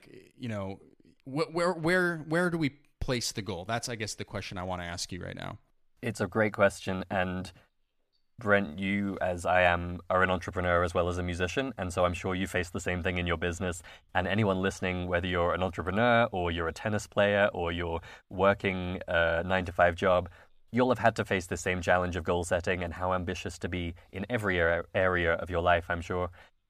you know where where where do we Place the goal? That's, I guess, the question I want to ask you right now. It's a great question. And Brent, you, as I am, are an entrepreneur as well as a musician. And so I'm sure you face the same thing in your business. And anyone listening, whether you're an entrepreneur or you're a tennis player or you're working a nine to five job, you'll have had to face the same challenge of goal setting and how ambitious to be in every area of your life, I'm sure.